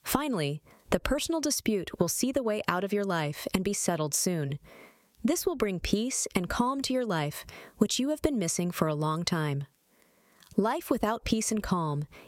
Finally, the personal dispute will see the way out of your life and be settled soon. This will bring peace and calm to your life, which you have been missing for a long time. Life without peace and calm